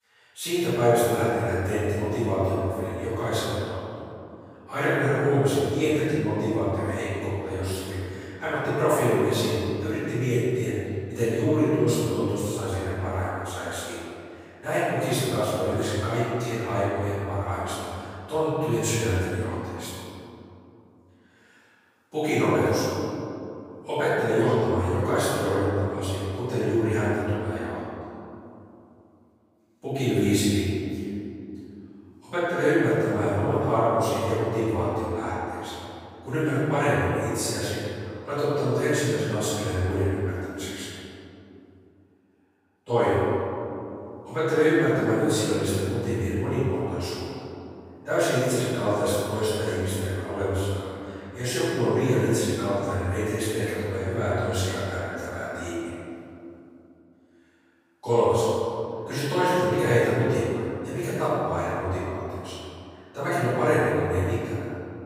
Siitä päivästä lähtien hän teetti motivaatioprofiilin jokaiselle tontulle. Aina kun hän huomasi pientäkin motivaatioheikkoutta jossakin, hän otti profiilin esiin ja yritti miettiä, miten juuri tuosta tontusta saisi hänen parhaimpansa esiin. Näin pukista kasvoi yksi kaikkien aikojen parhaimmista tonttujen sydänten johtajista. Pukin opetus. Opettele johtamaan jokaista johdettavaasi, kuten juuri häntä tulee johtaa. Kukin viisi vinkkiä. Opettele ymmärtämään omat arvosi ja motivaation lähteesi. Kun ymmärrät paremmin itseäsi, olet ottanut ensimmäisen askeleen muiden ymmärtämiseksi. Toinen. Opettele ymmärtämään yksilöllisten motiivien monimuotoisuutta. Täysin itsesi kaltaista toista ihmistä ei ole olemassakaan, ja jos joku on liian itsesi kaltainen, ei teistä ehkä tule hyvää toisiaan täydettävää tiimiä. Kolmas. Kysy toisilta, mikä heitä motivoi ja mikä tappaa heidän motivaationsa. Tämäkin on parempi kuin ei mitään.